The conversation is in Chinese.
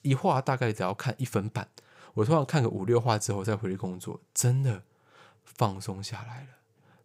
一画大概只要看一分半。我突然看个五六话之后再回去工作，真的放松下来了